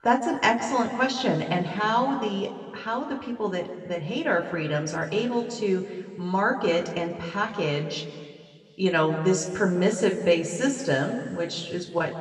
that's an excellent question and how the how the people that that hate our freedoms are able to market and package you know this permissive based system which is what